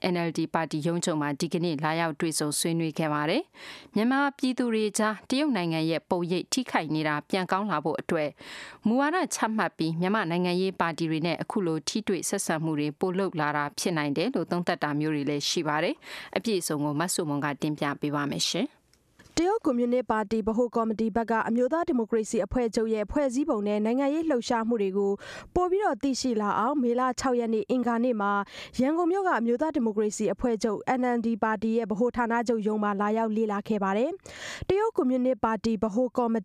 NLD ပါတီရုံချုပ်မှာဒီကနေ့လာရောက်တွေ့ဆုံဆွေးနွေးခဲ့ပါတယ်မြန်မာပြည်သူတွေကြားတရုတ်နိုင်ငံရဲ့ပုံရိပ်ထိခိုက်နေတာပြန်ကောင်းလာဖို့အတွက်မူဝါဒချမှတ်ပြီးမြန်မာနိုင်ငံရေးပါတီတွေနဲ့အခုလိုထိတွေ့ဆက်ဆံမှုတွေပိုလုပ်လာတာဖြစ်နေတယ်လို့သုံးသပ်တာမျိုးတွေလည်းရှိပါတယ်။အပြေအဆုံကိုမတ်ဆူမွန်ကတင်ပြပေးပါမှာရှင်။တရုတ်ကွန်မြူနီတီပါတီဗဟိုကော်မတီဘက်ကအမျိုးသားဒီမိုကရေစီအဖွဲ့ချုပ်ရဲ့ဖွဲ့စည်းပုံနဲ့နိုင်ငံရေးလှုပ်ရှားမှုတွေကိုပိုပြီးတော့တိရှိလာအောင်မေလ6ရက်နေ့အင်ကာနီမှာရန်ကုန်မြို့ကအမျိုးသားဒီမိုကရေစီအဖွဲ့ချုပ် NLD ပါတီရဲ့ဗဟိုဌာနချုပ်ယုံမာလာရောက်လည်လာခဲ့ပါတယ်။တရုတ်ကွန်မြူနီတီပါတီဗဟိုကော်မ